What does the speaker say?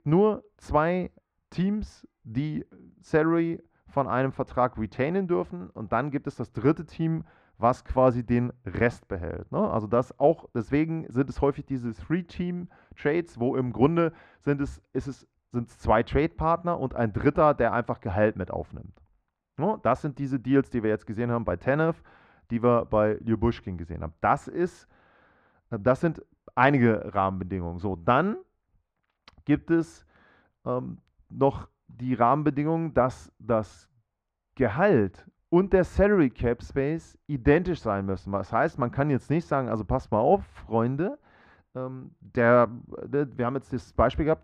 nur zwei Teams, die Salary von einem vertrag retainen dürfen und dann gibt es das dritte team was quasi den rest behält. Ne? also das auch deswegen sind es häufig diese three team trades wo im grunde sind es, ist es, sind es zwei trade partner und ein dritter der einfach gehalt mit aufnimmt. Ne? das sind diese deals die wir jetzt gesehen haben bei tenev die wir bei ljubushkin gesehen haben. Das, ist, das sind einige rahmenbedingungen. so dann gibt es ähm, noch die Rahmenbedingungen, dass das Gehalt und der Salary Cap Space identisch sein müssen. Das heißt, man kann jetzt nicht sagen, also pass mal auf, Freunde. Ähm, der, der wir haben jetzt das Beispiel